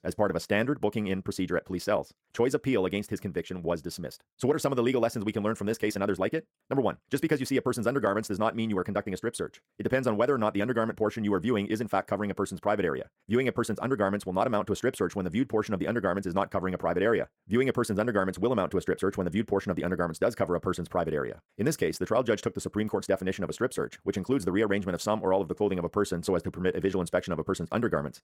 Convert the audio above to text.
as part of a standard booking in procedure at police cells. Choi's appeal against his conviction was dismissed. So, what are some of the legal lessons we can learn from this case and others like it? Number one, just because you see a person's undergarments does not mean you are conducting a strip search. It depends on whether or not the undergarment portion you are viewing is, in fact, covering a person's private area. Viewing a person's undergarments will not amount to a strip search when the viewed portion of the undergarments is not covering a private area. Viewing a person's undergarments will amount to a strip search when the viewed portion of the undergarments does cover a person's private area. In this case, the trial judge took the Supreme Court's definition of a strip search, which includes the rearrangement of some or all of the clothing of a person so as to permit a visual inspection of a person's undergarments,